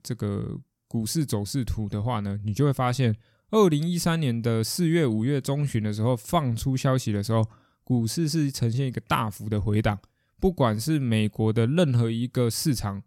这个。股市走势图的话呢，你就会发现，二零一三年的四月五月中旬的时候放出消息的时候，股市是呈现一个大幅的回档。不管是美国的任何一个市场